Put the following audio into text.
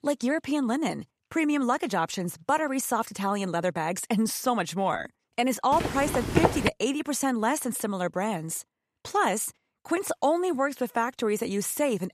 like European linen, premium luggage options, buttery soft Italian leather bags, and so much more. And is all priced at 50 to 80% less than similar brands. Plus, Quince only works with factories that use safe and